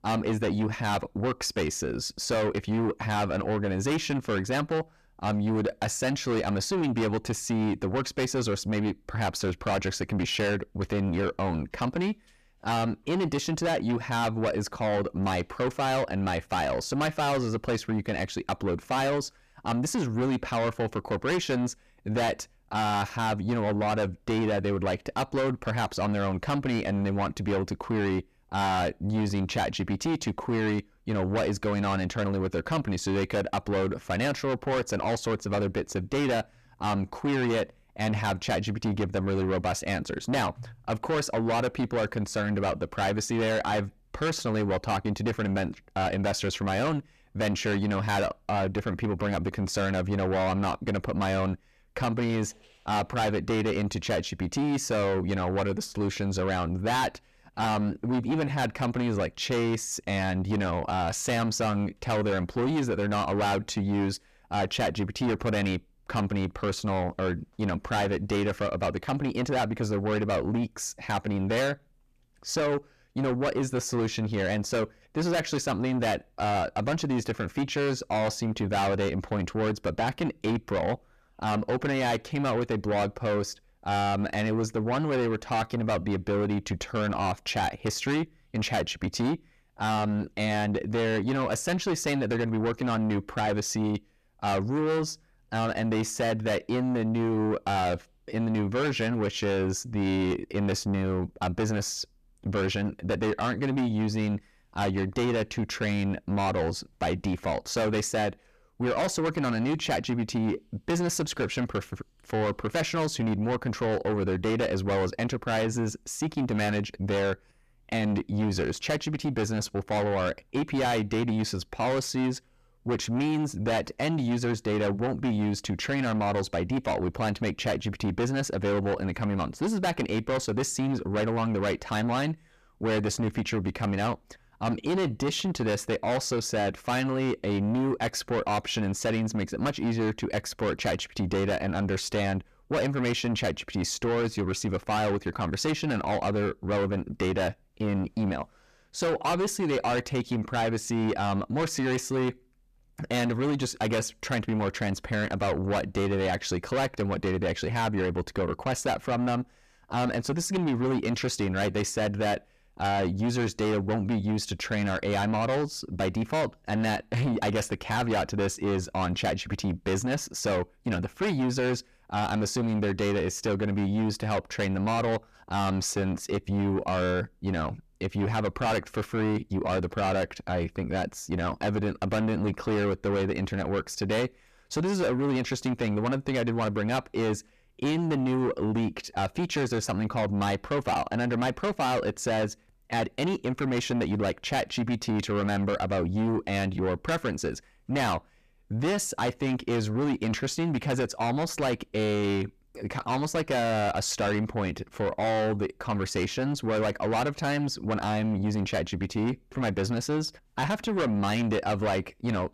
um, is that you have workspaces. So if you have an organization, for example, um, you would essentially, I'm assuming, be able to see the workspaces or maybe perhaps there's projects that can be shared within your own company. Um, in addition to that, you have what is called my profile and my files. So my files is a place where you can actually upload files. Um, this is really powerful for corporations that uh, have, you know, a lot of data they would like to upload perhaps on their own company, and they want to be able to query uh, using chat GPT to query you know what is going on internally with their company so they could upload financial reports and all sorts of other bits of data um, query it and have chatgpt give them really robust answers now of course a lot of people are concerned about the privacy there i've personally while talking to different invent- uh, investors for my own venture you know had uh, different people bring up the concern of you know well i'm not going to put my own company's uh, private data into chatgpt so you know what are the solutions around that um, we've even had companies like Chase and, you know, uh, Samsung tell their employees that they're not allowed to use uh, chat GPT or put any company personal or, you know, private data for, about the company into that because they're worried about leaks happening there. So, you know, what is the solution here? And so this is actually something that uh, a bunch of these different features all seem to validate and point towards. But back in April, um, OpenAI came out with a blog post um, and it was the one where they were talking about the ability to turn off chat history in ChatGPT. Um, and they're, you know, essentially saying that they're going to be working on new privacy uh, rules. Um, and they said that in the new uh, in the new version, which is the in this new uh, business version, that they aren't going to be using uh, your data to train models by default. So they said, we are also working on a new ChatGPT business subscription for, for, for professionals who need more control over their data, as well as enterprises seeking to manage their end users. ChatGPT Business will follow our API data uses policies, which means that end users' data won't be used to train our models by default. We plan to make ChatGPT Business available in the coming months. This is back in April, so this seems right along the right timeline where this new feature will be coming out. Um, in addition to this, they also said finally, a new export option in settings makes it much easier to export ChatGPT data and understand what information ChatGPT stores. You'll receive a file with your conversation and all other relevant data in email. So, obviously, they are taking privacy um, more seriously and really just, I guess, trying to be more transparent about what data they actually collect and what data they actually have. You're able to go request that from them. Um, and so, this is going to be really interesting, right? They said that. Uh, users' data won't be used to train our AI models by default, and that I guess the caveat to this is on ChatGPT business. So you know the free users, uh, I'm assuming their data is still going to be used to help train the model. Um, since if you are you know if you have a product for free, you are the product. I think that's you know evident abundantly clear with the way the internet works today. So this is a really interesting thing. The one other thing I did want to bring up is in the new leaked uh, features, there's something called my profile, and under my profile it says. Add any information that you'd like ChatGPT to remember about you and your preferences. Now, this I think is really interesting because it's almost like a, almost like a, a starting point for all the conversations. Where like a lot of times when I'm using ChatGPT for my businesses, I have to remind it of like you know